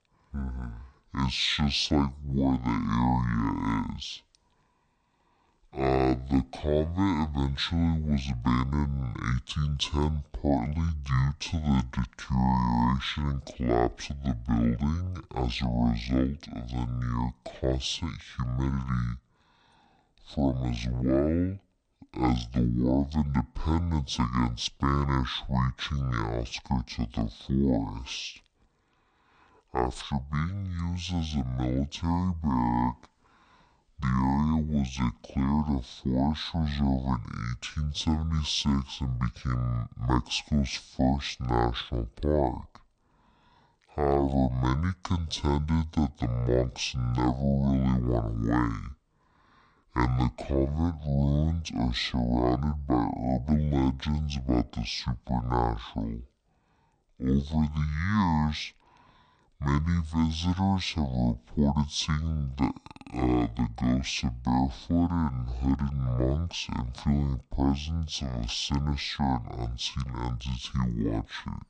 It's just like where the area is. Uh, the convent eventually was abandoned in 1810 partly due to the deterioration and collapse of the building as a result of the near constant humidity from as well as the War of Independence against Spanish reaching the outskirts of the forest. After being used as a military barrack, the area was declared a forest reserve in 1876 and became Mexico's first national park. However, many contended that the monks never really went away, and the convent ruins are surrounded by urban legends about the supernatural. Over the years, Many visitors have reported seeing the, uh, the ghosts of barefooted and hooded monks and feeling the presence of a sinister and unseen entity watch